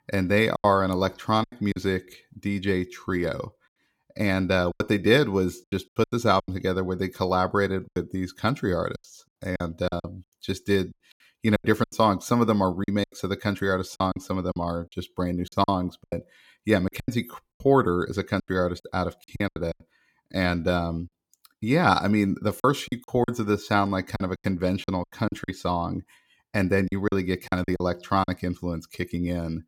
And they are an electronic music DJ trio. And uh, what they did was just put this album together where they collaborated with these country artists and uh, just did. You know, different songs. Some of them are remakes of the country artist songs, some of them are just brand new songs. But yeah, Mackenzie Porter is a country artist out of Canada. And um yeah, I mean the first few chords of this sound like kind of a conventional country song. And then you really get kind of the electronic influence kicking in.